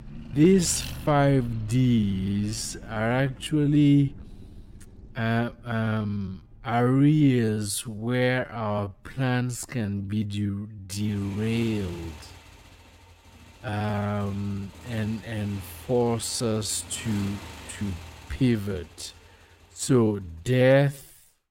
these five D's are actually uh, um, areas where our plans can be de- derailed um, and, and force us to, to pivot. So, death,